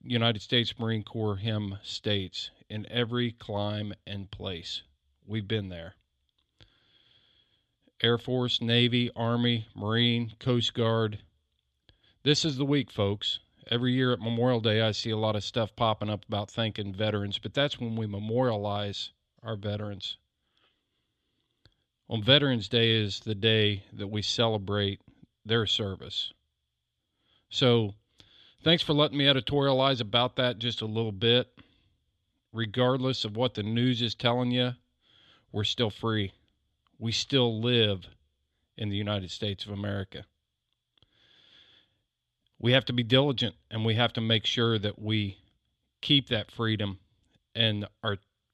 United States Marine Corps hymn states in every clime and place. We've been there. Air Force, Navy, Army, Marine, Coast Guard. This is the week, folks. Every year at Memorial Day, I see a lot of stuff popping up about thanking veterans, but that's when we memorialize our veterans. On Veterans Day is the day that we celebrate their service. So thanks for letting me editorialize about that just a little bit. Regardless of what the news is telling you, we're still free we still live in the united states of america we have to be diligent and we have to make sure that we keep that freedom and our